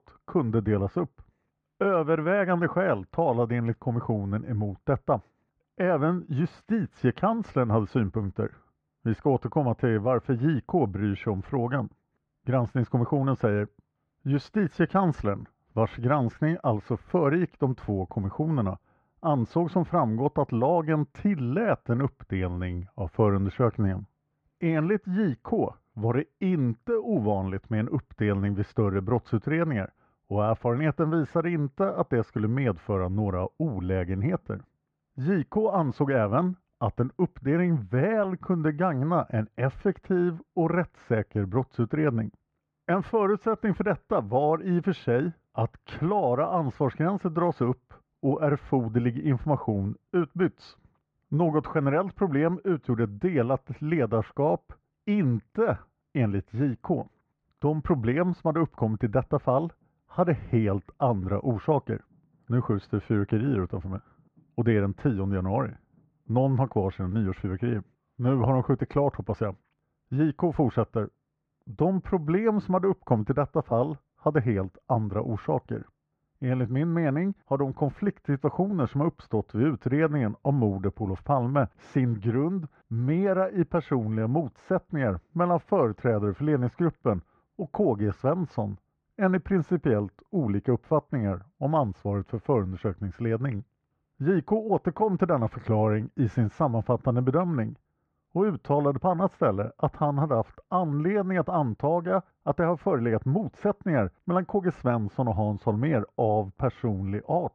kunde delas upp. Övervägande skäl talade enligt kommissionen emot detta. Även justitiekanslern hade synpunkter. Vi ska återkomma till varför JK bryr sig om frågan. Granskningskommissionen säger Justitiekanslern, vars granskning alltså föregick de två kommissionerna ansåg som framgått att lagen tillät en uppdelning av förundersökningen. Enligt JK var det inte ovanligt med en uppdelning vid större brottsutredningar och erfarenheten visade inte att det skulle medföra några olägenheter. JK ansåg även att en uppdelning väl kunde gagna en effektiv och rättssäker brottsutredning. En förutsättning för detta var i och för sig att klara ansvarsgränser dras upp och erforderlig information utbytts. Något generellt problem utgjorde delat ledarskap, inte enligt JK. De problem som hade uppkommit i detta fall hade helt andra orsaker.” Nu skjuts det fyrverkerier utanför mig. Och det är den 10 januari. Någon har kvar sina nyårsfyrverkerier. Nu har de skjutit klart hoppas jag. JK fortsätter ”De problem som hade uppkommit i detta fall hade helt andra orsaker. Enligt min mening har de konfliktsituationer som har uppstått vid utredningen av mordet på Olof Palme sin grund mera i personliga motsättningar mellan företrädare för ledningsgruppen och KG Svensson, än i principiellt olika uppfattningar om ansvaret för förundersökningsledning. JK återkom till denna förklaring i sin sammanfattande bedömning och uttalade på annat ställe att han hade haft anledning att antaga att det har förelegat motsättningar mellan KG Svensson och Hans Holmér av personlig